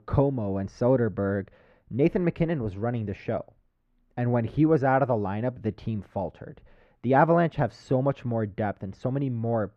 Como, and Soderbergh, Nathan McKinnon was running the show. And when he was out of the lineup, the team faltered. The Avalanche have so much more depth and so many